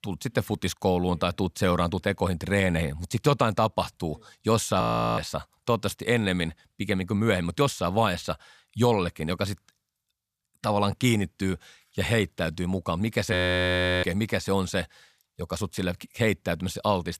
Tuut sitten futiskouluun tai tuut seuraan, tuut ekoihin treeneihin, mutta sitten jotain tapahtuu jossain vaiheessa, toivottavasti ennemmin, pikemmin kuin myöhemmin, mutta jossain vaiheessa jollekin, joka sitten tavallaan kiinnittyy ja heittäytyy mukaan. Mikä se sytyke, mikä se on se, joka sut sille heittäytymässä